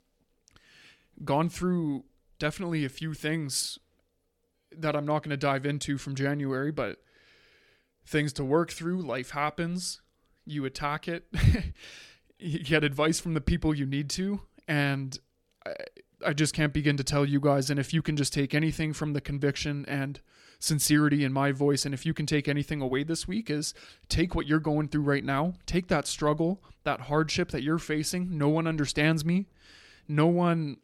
Gone through definitely a few things that I'm not gonna dive into from January, but things to work through. Life happens, you attack it. You get advice from the people you need to. And I, I just can't begin to tell you guys. And if you can just take anything from the conviction and sincerity in my voice, and if you can take anything away this week, is take what you're going through right now, take that struggle, that hardship that you're facing. No one understands me, no one